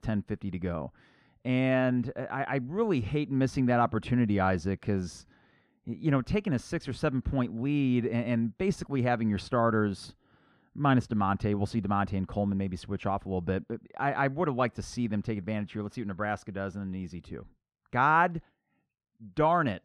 1050 to go and I, I really hate missing that opportunity isaac because you know taking a six or seven point lead and, and basically having your starters Minus DeMonte. We'll see DeMonte and Coleman maybe switch off a little bit. But I, I would have liked to see them take advantage here. Let's see what Nebraska does in an easy two. God darn